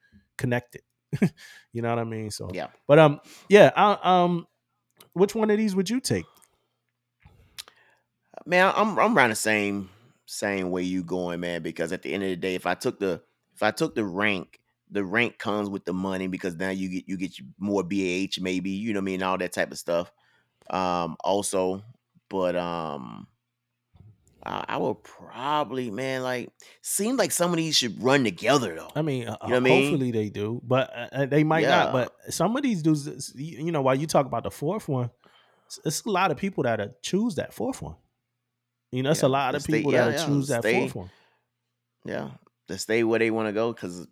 connected, you know what I mean? So, yeah, but, um, yeah. I, um, which one of these would you take? man I'm, I'm around the same same way you going man because at the end of the day if i took the if i took the rank the rank comes with the money because now you get you get more bah maybe you know what i mean all that type of stuff um also but um i, I would probably man like seem like some of these should run together though i mean uh, hopefully I mean? they do but uh, they might yeah. not but some of these dudes you know while you talk about the fourth one it's, it's a lot of people that to choose that fourth one you know that's yeah, a lot of people state, yeah, choose that choose that form. yeah to stay where they want to go